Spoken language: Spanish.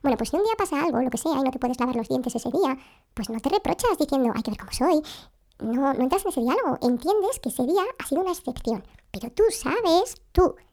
Bueno, pues si un día pasa algo, lo que sea, y no te puedes lavar los dientes ese día, pues no te reprochas diciendo hay que ver cómo soy. No, no entras en ese diálogo. Entiendes que ese día ha sido una excepción. Pero tú sabes, tú